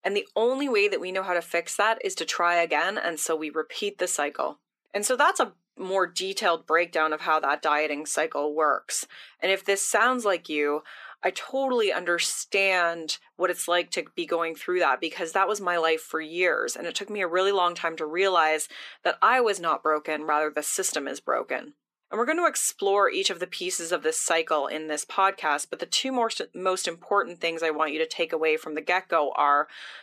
And the only way that we know how to fix that is to try again. And so we repeat the cycle. And so that's a more detailed breakdown of how that dieting cycle works. And if this sounds like you, I totally understand what it's like to be going through that because that was my life for years. And it took me a really long time to realize that I was not broken, rather, the system is broken. And we're going to explore each of the pieces of this cycle in this podcast. But the two most important things I want you to take away from the get go are